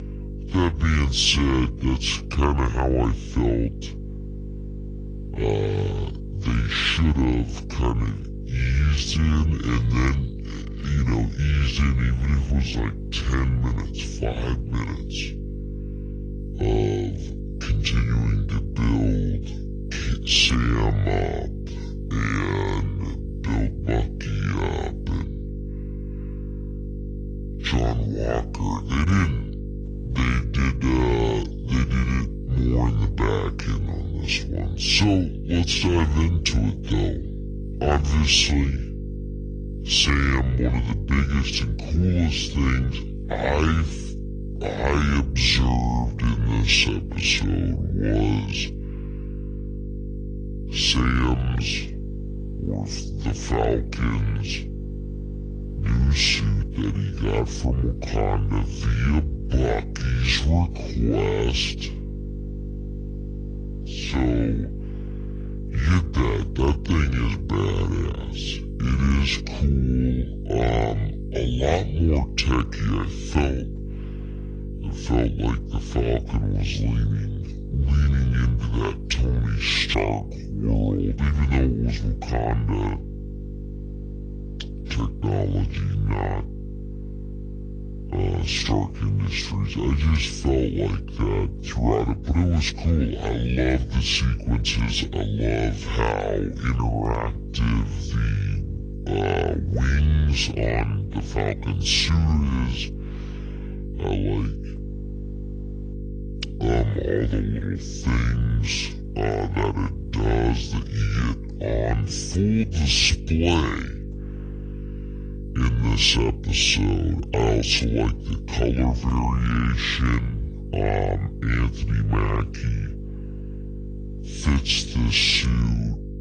with that being said, that's kind of how I felt. Uh, they should have kind of eased in and then, you know, eased in, even if it was like 10 minutes, five minutes of continuing to build, Sam up and build Bucky up and John Walker. They didn't. They did. Uh, they did it more in the back end on this one. So let's dive into it though. Obviously, Sam. One of the biggest and coolest things i I observed in this episode was Sam's or the Falcons' new suit that he got from Wakanda via Bucky's request. So. You get that? That thing is badass. It is cool. Um, a lot more techie. I felt, I felt like the Falcon was leaning, leaning into that Tony Stark world, even though it was Wakanda technology, not uh, Stark Industries. I just felt like that throughout it, but it was cool. I love the sequences. I love how interactive the uh, wings on the Falcon suit is. I like um, all the little things uh, that it does that you get on full display. In this episode, I also like the color variation. Um, Anthony Mackie fits the suit